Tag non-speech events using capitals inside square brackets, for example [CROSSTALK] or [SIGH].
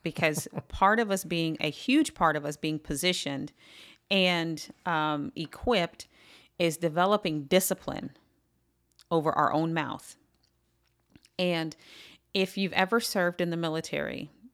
because [LAUGHS] part of us being a huge part of us being positioned and um, equipped is developing discipline over our own mouth. And if you've ever served in the military,